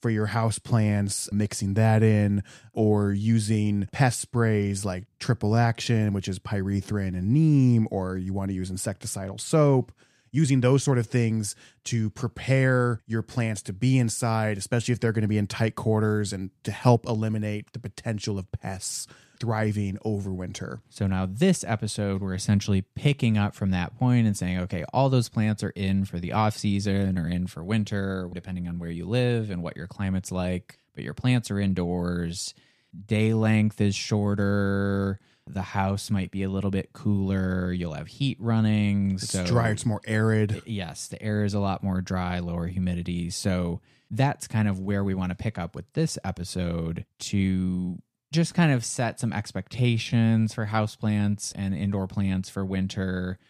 for your house plants mixing that in or using pest sprays like triple action which is pyrethrin and neem or you want to use insecticidal soap Using those sort of things to prepare your plants to be inside, especially if they're going to be in tight quarters and to help eliminate the potential of pests thriving over winter. So, now this episode, we're essentially picking up from that point and saying, okay, all those plants are in for the off season or in for winter, depending on where you live and what your climate's like, but your plants are indoors, day length is shorter. The house might be a little bit cooler. You'll have heat running. So it's dry. It's more arid. Yes, the air is a lot more dry, lower humidity. So that's kind of where we want to pick up with this episode to just kind of set some expectations for house plants and indoor plants for winter,